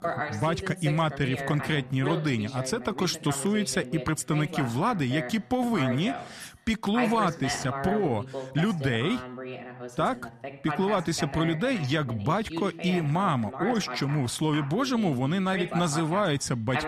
батька і матері в конкретній родині, а це також стосується і представників влади, які повинні піклуватися про людей. так? Піклуватися про людей як батько і мама. Ось чому, в Слові Божому, вони навіть називаються